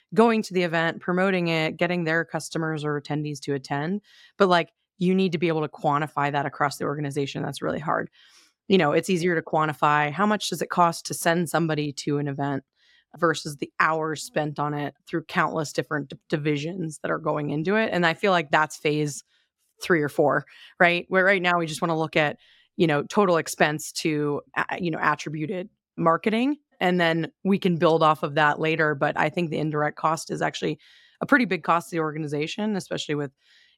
going to the event, promoting it, getting their customers or attendees to attend. But like, you need to be able to quantify that across the organization. That's really hard. You know, it's easier to quantify how much does it cost to send somebody to an event versus the hours spent on it through countless different d- divisions that are going into it. And I feel like that's phase three or four, right? Where right now we just want to look at, you know, total expense to, uh, you know, attributed. Marketing, and then we can build off of that later. But I think the indirect cost is actually a pretty big cost to the organization, especially with